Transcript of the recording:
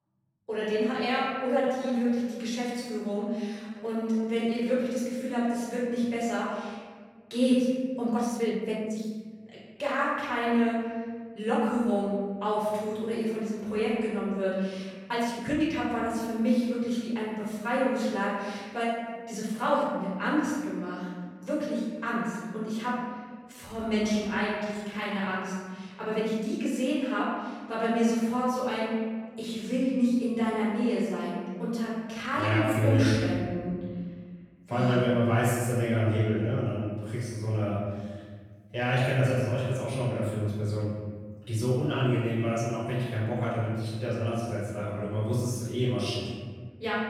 oder den HR oder die wirklich die Geschäftsführung und wenn ihr wirklich das Gefühl habt, das wird nicht besser, geht um Gottes Willen, wenn sich gar keine Lockerung auftut oder ihr von diesem Projekt genommen wird. Als ich gekündigt habe, war das für mich wirklich wie ein Befreiungsschlag, weil diese Frau hat mir Angst gemacht. Wirklich Angst. Und ich habe vor Menschen eigentlich keine Angst. Aber wenn ich die gesehen habe, war bei mir sofort so ein, ich will nicht in deiner Nähe sein, unter keinen ja, Umständen. Ich. Vor Ach. allem, weil du ja immer weißt, du sie ist am längeren Hebel, ne? Und dann kriegst du so eine, ja, ich kenne das, ich hatte das auch schon mal mit der Führungsperson, die so unangenehm war, dass man auch richtig keinen Bock hatte, dich mit der auseinanderzusetzen, einfach weil du immer wusstest, es wird eh immer Shit. Ja.